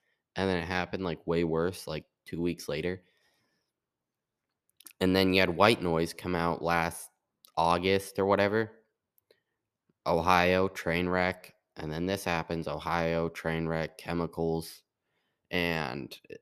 and then it happened like way worse like 2 weeks later. And then you had white noise come out last August or whatever. Ohio train wreck and then this happens, Ohio train wreck chemicals and